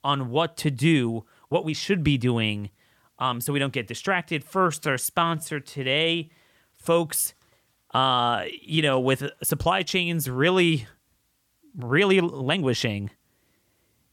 on what to do what we should be doing um, so we don't get distracted first our sponsor today folks uh, you know with supply chains really really languishing